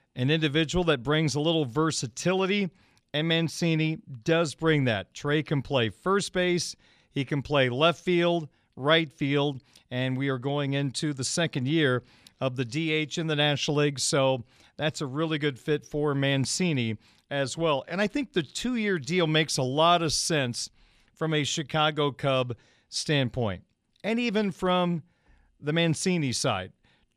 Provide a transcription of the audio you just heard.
An individual that brings a little versatility, and Mancini does bring that. Trey can play first base, he can play left field, right field, and we are going into the second year of the DH in the National League. So that's a really good fit for Mancini as well. And I think the two year deal makes a lot of sense from a Chicago Cub standpoint, and even from the Mancini side.